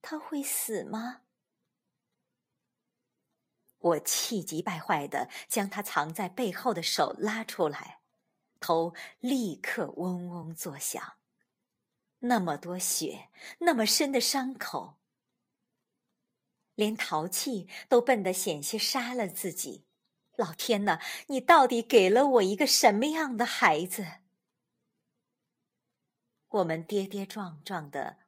他会死吗？我气急败坏地将他藏在背后的手拉出来，头立刻嗡嗡作响。那么多血，那么深的伤口，连淘气都笨得险些杀了自己。老天呐，你到底给了我一个什么样的孩子？我们跌跌撞撞的